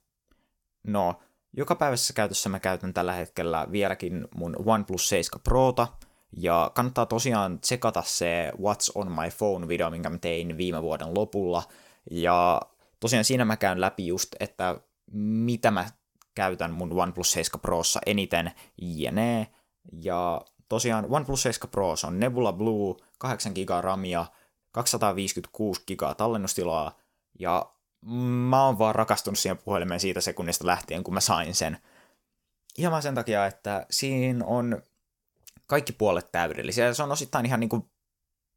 No, jokapäiväisessä käytössä mä käytän tällä hetkellä vieläkin mun OnePlus 7 Prota. Ja kannattaa tosiaan tsekata se What's On My Phone video, minkä mä tein viime vuoden lopulla. Ja tosiaan siinä mä käyn läpi just, että mitä mä käytän mun OnePlus 7 Prossa eniten, i- jenee. Ja, ja tosiaan OnePlus 7 Pro on Nebula Blue, 8 giga ramia, 256 gigaa tallennustilaa, ja mä oon vaan rakastunut siihen puhelimeen siitä sekunnista lähtien, kun mä sain sen. Ihan sen takia, että siinä on kaikki puolet täydellisiä, ja se on osittain ihan niin kuin